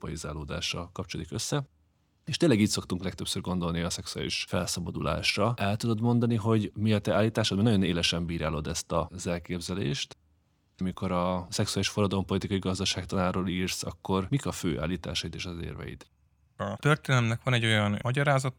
zálódással kapcsolódik össze. És tényleg így szoktunk legtöbbször gondolni a szexuális felszabadulásra. El tudod mondani, hogy mi a te állításod, mert nagyon élesen bírálod ezt az elképzelést. Amikor a szexuális forradalom politikai gazdaságtanáról írsz, akkor mik a fő állításaid és az érveid? A történelemnek van egy olyan